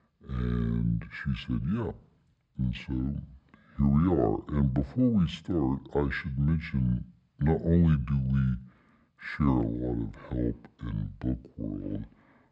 and she said, Yeah. And so here we are. And before we start, I should mention not only do we share a lot of help in Book World,